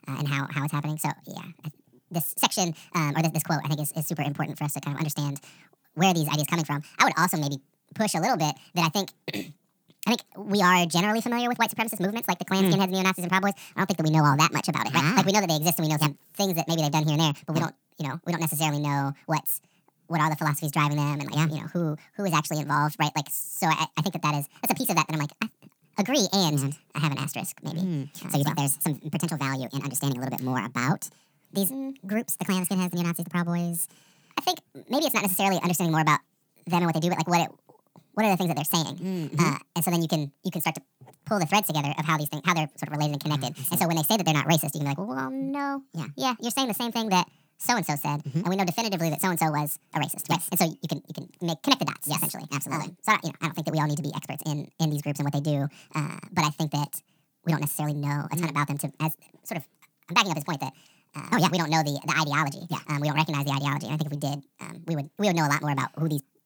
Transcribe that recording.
and how how it's happening. So, yeah. This section um, or this this quote, I think, is is super important for us to kind of understand where these ideas are coming from. I would also maybe push a little bit that I think I think we are generally familiar with white supremacist movements like the Klan, mm-hmm. skinheads, neo Nazis, and Proud Boys. I don't think that we know all that much about it, ah. right? Like we know that they exist and we know yep. some things that maybe they've done here and there, but yep. we don't, you know, we don't necessarily know what's what are the philosophies driving them and like, yeah. you know, who, who is actually involved. Right. Like, so I, I think that that is, that's a piece of that that I'm like, I th- agree. And, and I have an asterisk maybe. Mm, uh, so you think well. there's some potential value in understanding a little bit more about these mm. groups, the Klan, the skin has the neo-Nazis, the proud boys. I think maybe it's not necessarily understanding more about them mm. and what they do, but like what it, what are the things that they're saying, mm-hmm. uh, and so then you can you can start to pull the threads together of how these things how they're sort of related and connected. Wow, and so when they say that they're not racist, you can be like, well, no, yeah, yeah, you're saying the same thing that so and so said, mm-hmm. and we know definitively that so and so was a racist, yes. right? And so you can you can make connect the dots, yes. essentially, absolutely. Um, so I don't you know I don't think that we all need to be experts in in these groups and what they do, uh, but I think that we don't necessarily know a ton mm. about them. To as sort of, I'm backing up his point that uh, oh yeah, we don't know the the ideology. Yeah, um, we don't recognize the ideology, and I think if we did, um, we would we would know a lot more about who these